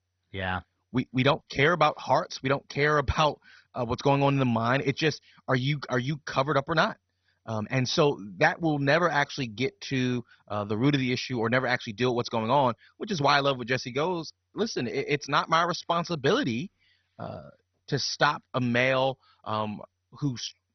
Yeah. We, we don't care about hearts. We don't care about uh, what's going on in the mind. It's just, are you are you covered up or not? Um, and so that will never actually get to uh, the root of the issue or never actually deal with what's going on, which is why I love what Jesse goes. Listen, it, it's not my responsibility uh, to stop a male um, who's